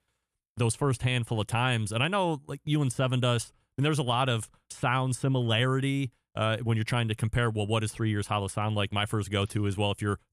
those first handful of times. And I know like you and Seven Dust, I and mean, there's a lot of sound similarity uh, when you're trying to compare well, what is three years hollow sound like my first go to is well, if you're